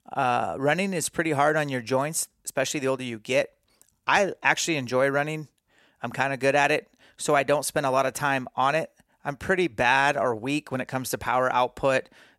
Uh, running is pretty hard on your joints, especially the older you get. I actually enjoy running. I'm kind of good at it. So I don't spend a lot of time on it. I'm pretty bad or weak when it comes to power output,